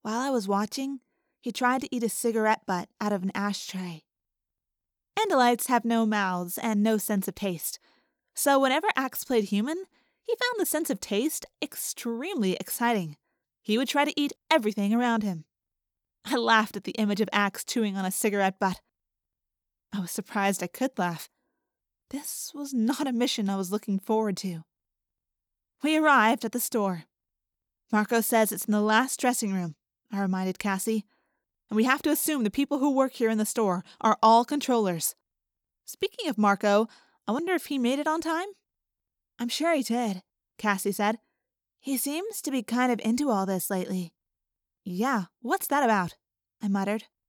While I was watching, he tried to eat a cigarette butt out of an ashtray. Andalites have no mouths and no sense of taste. So whenever Axe played human, he found the sense of taste extremely exciting. He would try to eat everything around him. I laughed at the image of Axe chewing on a cigarette butt. I was surprised I could laugh. This was not a mission I was looking forward to. We arrived at the store. Marco says it's in the last dressing room, I reminded Cassie. And we have to assume the people who work here in the store are all controllers. Speaking of Marco, I wonder if he made it on time? I'm sure he did, Cassie said. He seems to be kind of into all this lately. Yeah, what's that about? I muttered.